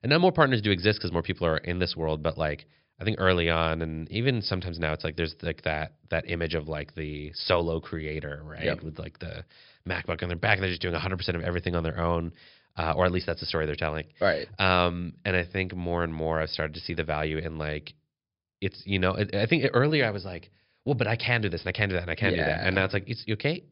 And now more partners do exist cuz more people are in this world, but like I think early on and even sometimes now it's like there's like that that image of like the solo creator, right? Yep. With like the MacBook on their back and they're just doing 100% of everything on their own uh or at least that's the story they're telling. Right. Um and I think more and more I've started to see the value in like it's you know, I think earlier I was like well, but I can do this and I can do that and I can not yeah. do that. And now it's like, it's okay,